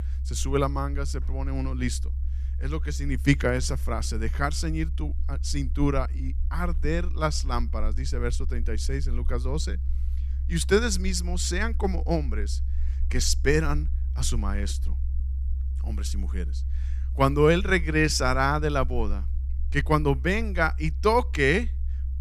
Se sube la manga, se pone uno listo. Es lo que significa esa frase: dejar ceñir tu cintura y arder las lámparas, dice verso 36 en Lucas 12. Y ustedes mismos sean como hombres que esperan a su maestro, hombres y mujeres. Cuando él regresará de la boda, que cuando venga y toque,